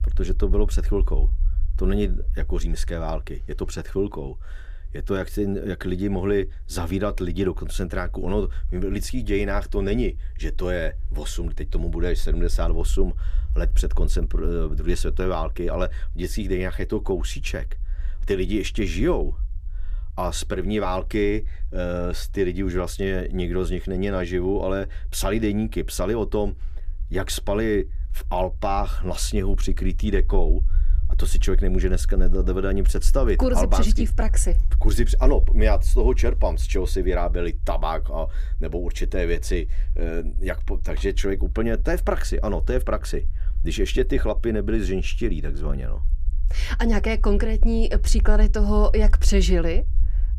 Protože to bylo před chvilkou. To není jako římské války, je to před chvilkou. Je to, jak, ty, jak lidi mohli zavírat lidi do koncentráku. Ono V lidských dějinách to není, že to je 8, teď tomu bude 78 let před koncem druhé světové války, ale v dětských dějinách je to kousíček. A ty lidi ještě žijou. A z první války e, ty lidi už vlastně nikdo z nich není naživu, ale psali denníky, psali o tom, jak spali v Alpách na sněhu, přikrytý dekou. A to si člověk nemůže dneska ani představit. Kurzy Albánsky... přežití v praxi. Kurzy, při... Ano, já z toho čerpám, z čeho si vyráběli tabák a... nebo určité věci. Jak... Takže člověk úplně... To je v praxi, ano, to je v praxi. Když ještě ty chlapi nebyly zřenštělí, takzvaně. No. A nějaké konkrétní příklady toho, jak přežili